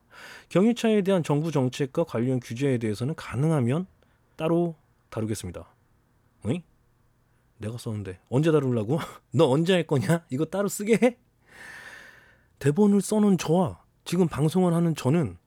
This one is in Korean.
경유차에 대한 정부 정책과 관련 규제에 대해서는 가능하면 따로 다루겠습니다. 응? 내가 썼는데. 언제 다루려고? 너 언제 할 거냐? 이거 따로 쓰게 해? 대본을 써는건 좋아. 지금 방송을 하는 저는